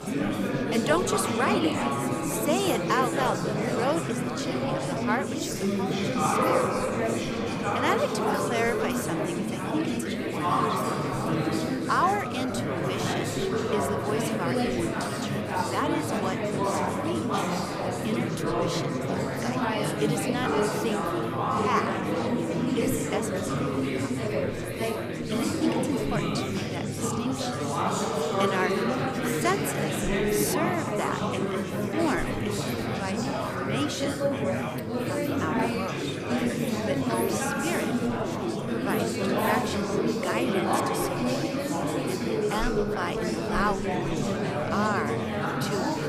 and don't just write it, say it out loud. The throat is the chimney of the heart, which is the home of the spirit. And I like to clarify something because I think it's important. Our intuition is the voice of our inner teacher. That is what the word means inner tuition, inner guidance. It is not a thing we have, it is the essence of who we are. And I think it's important to make that distinction. And our senses serve that and inform and, and provide information from the outer world. But our spirit provides direction and guidance to support and amplify and allow who we are to